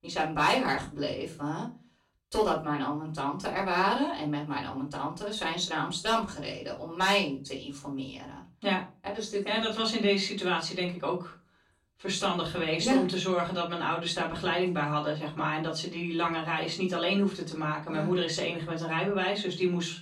die zijn bij haar gebleven totdat mijn oom en tante er waren. En met mijn oom en tante zijn ze naar Amsterdam gereden... om mij te informeren. Ja, ja, dus natuurlijk... ja dat was in deze situatie denk ik ook verstandig geweest... Ja. om te zorgen dat mijn ouders daar begeleiding bij hadden... Zeg maar, en dat ze die lange reis niet alleen hoefden te maken. Ja. Mijn moeder is de enige met een rijbewijs, dus die moest...